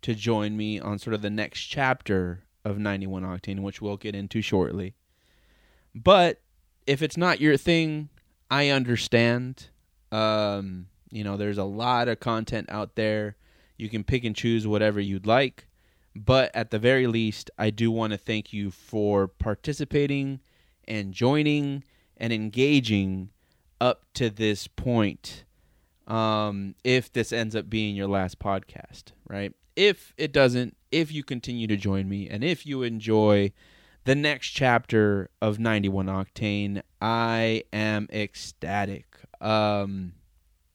to join me on sort of the next chapter of 91 octane which we'll get into shortly but if it's not your thing i understand um, you know there's a lot of content out there you can pick and choose whatever you'd like but at the very least i do want to thank you for participating and joining and engaging up to this point um, if this ends up being your last podcast, right? if it doesn't, if you continue to join me and if you enjoy the next chapter of ninety one octane, I am ecstatic um